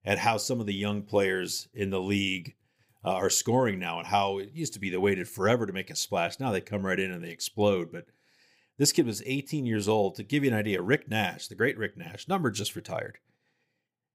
at how some of the young players in the league uh, are scoring now, and how it used to be they waited forever to make a splash. Now they come right in and they explode, but this kid was 18 years old to give you an idea rick nash the great rick nash number just retired